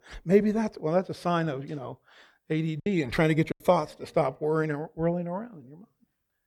maybe that's well that's a sign of you know add and trying to get your thoughts to stop and whirling around in your mind